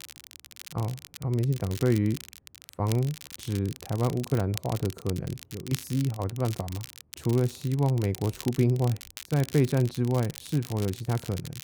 、哦、啊。然后，民进党对于防止台湾乌克兰化的可能有一丝一毫的办法吗？除了希望美国出兵外，在备战之外，是否有其他可能